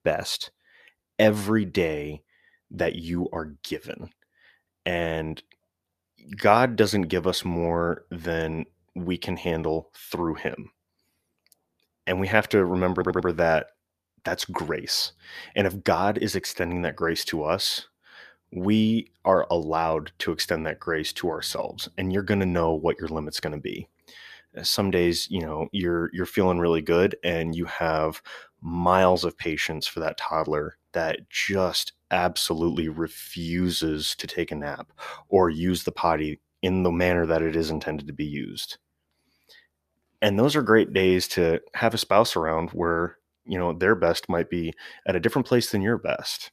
best every day that you are given. And God doesn't give us more than we can handle through him. And we have to remember that that's grace. And if God is extending that grace to us, we are allowed to extend that grace to ourselves. And you're going to know what your limit's going to be. Some days, you know, you're you're feeling really good and you have miles of patience for that toddler that just absolutely refuses to take a nap or use the potty in the manner that it is intended to be used and those are great days to have a spouse around where you know their best might be at a different place than your best